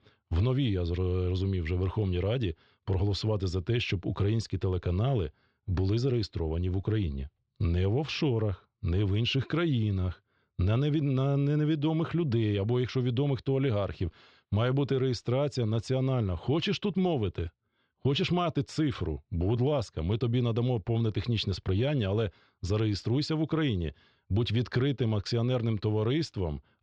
в новій, я зрозумів, вже Верховній Раді проголосувати за те, щоб українські телеканали були зареєстровані в Україні. Не в офшорах, не в інших країнах, не невідомих людей або якщо відомих, то олігархів, має бути реєстрація національна. Хочеш тут мовити? Хочеш мати цифру? Будь ласка, ми тобі надамо повне технічне сприяння, але зареєструйся в Україні. Будь відкритим акціонерним товариством,